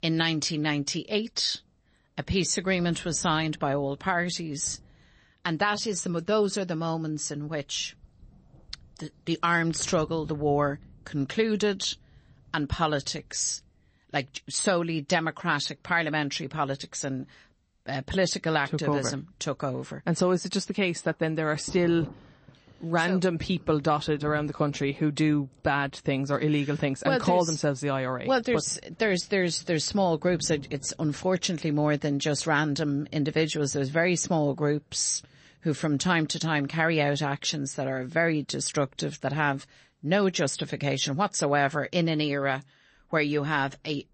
A peace agreement was signed by all parties, and that is the mo- those are the moments in which the the armed struggle, the war, concluded, and politics, like solely democratic parliamentary politics and uh, political activism, took over. took over. And so, is it just the case that then there are still? Random so, people dotted around the country who do bad things or illegal things well, and call themselves the IRA. Well there's but there's there's there's small groups. It's unfortunately more than just random individuals. There's very small groups who from time to time carry out actions that are very destructive, that have no justification whatsoever in an era where you have a